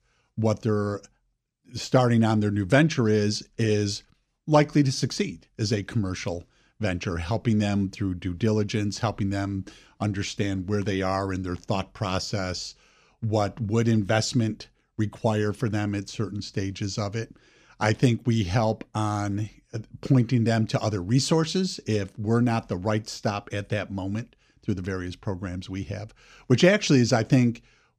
what they're starting on their new venture is is likely to succeed as a commercial venture helping them through due diligence helping them understand where they are in their thought process what would investment require for them at certain stages of it i think we help on pointing them to other resources if we're not the right stop at that moment through the various programs we have which actually is i think